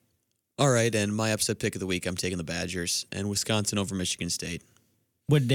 All right, and my upset pick of the week I'm taking the Badgers and Wisconsin over Michigan State. What